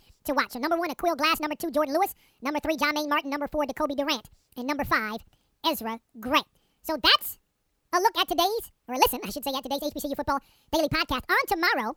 to watch. So number one, Aquil Glass. Number two, Jordan Lewis. Number three, Jamaine Martin. Number four, jacoby Durant, and number five, Ezra. Great. So that's a look at today's, or a listen, I should say, at today's HBCU football daily podcast. On tomorrow,